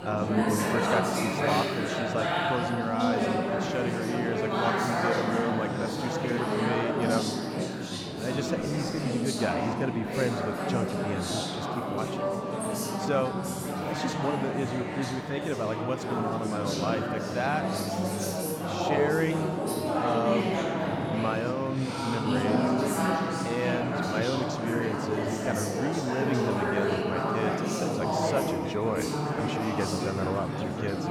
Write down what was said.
um, when we first got to see Sloth, and she's like closing her eyes and, and shutting her ears, like walking into the other room, like that's too scary for me, you know. And I just he's he's a good guy. He's going to be friends with Chunk at the end. Just just keep watching. So that's just one of the as you were, as you're thinking about like what's going on in my own life, like that sharing of my own memories and my own experiences and kind of reliving them again with my kids. That's been like such a joy. I'm sure you guys have done that a lot with your kids.